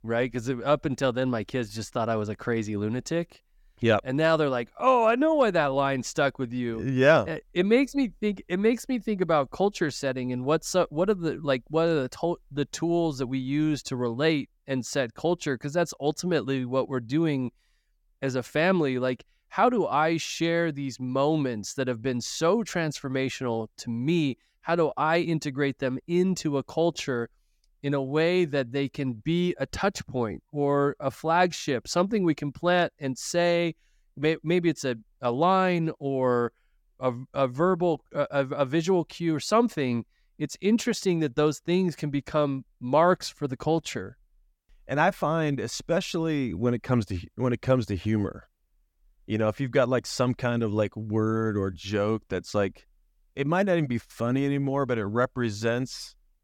right? Because up until then, my kids just thought I was a crazy lunatic. Yep. And now they're like, oh, I know why that line stuck with you. Yeah it makes me think it makes me think about culture setting and what's what are the like what are the to- the tools that we use to relate and set culture because that's ultimately what we're doing as a family like how do I share these moments that have been so transformational to me? How do I integrate them into a culture? in a way that they can be a touch point or a flagship, something we can plant and say, maybe it's a, a line or a, a verbal, a, a visual cue or something. It's interesting that those things can become marks for the culture. And I find, especially when it, comes to, when it comes to humor, you know, if you've got like some kind of like word or joke that's like, it might not even be funny anymore, but it represents